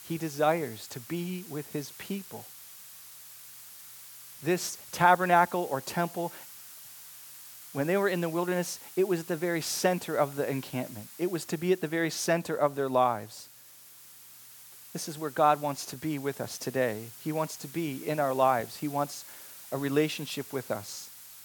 He desires to be with His people. This tabernacle or temple, when they were in the wilderness, it was at the very center of the encampment, it was to be at the very center of their lives. This is where God wants to be with us today. He wants to be in our lives. He wants a relationship with us.